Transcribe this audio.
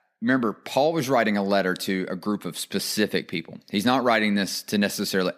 remember paul was writing a letter to a group of specific people he's not writing this to necessarily